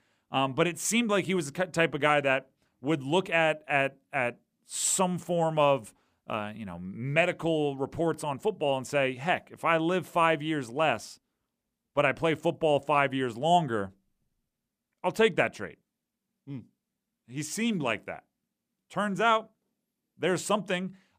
Um, but it seemed like he was the type of guy that would look at at, at some form of uh, you know medical reports on football and say, "heck, if I live five years less, but I play football five years longer, I'll take that trade." he seemed like that turns out there's something